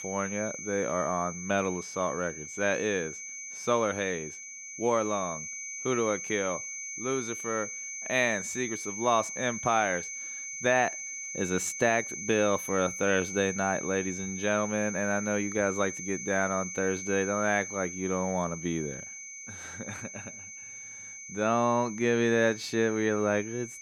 They are on Metal Assault Records. That is Solar Haze, Warlong, Who Do I Kill, Lucifer, and Secrets of Lost Empires. That is a stacked bill for a Thursday night, ladies and gentlemen. And I know you guys like to get down on Thursday. Don't act like you don't want to be there. Don't give me that shit where you're like, it's